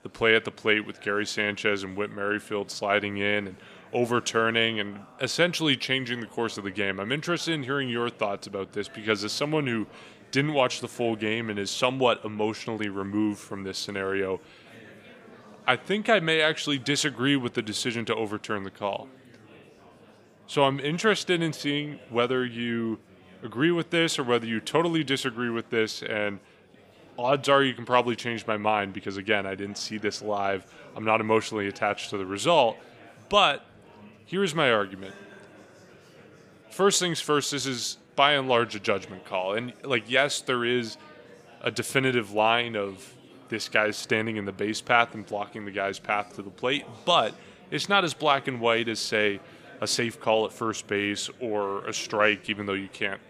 the play at the plate with Gary Sanchez and Whit Merrifield sliding in and overturning and essentially changing the course of the game i'm interested in hearing your thoughts about this because as someone who didn't watch the full game and is somewhat emotionally removed from this scenario i think i may actually disagree with the decision to overturn the call so i'm interested in seeing whether you agree with this or whether you totally disagree with this and Odds are you can probably change my mind because, again, I didn't see this live. I'm not emotionally attached to the result, but here's my argument. First things first, this is by and large a judgment call. And, like, yes, there is a definitive line of this guy standing in the base path and blocking the guy's path to the plate, but it's not as black and white as, say, a safe call at first base or a strike, even though you can't,